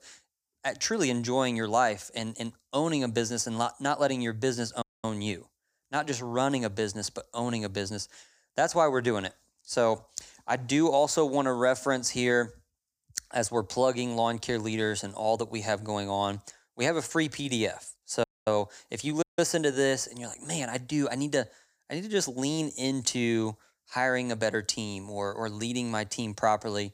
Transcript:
truly enjoying your life and, and owning a business and not letting your business own you. Not just running a business, but owning a business. That's why we're doing it. So, I do also want to reference here. As we're plugging Lawn Care Leaders and all that we have going on, we have a free PDF. So if you listen to this and you're like, "Man, I do. I need to. I need to just lean into hiring a better team or or leading my team properly,"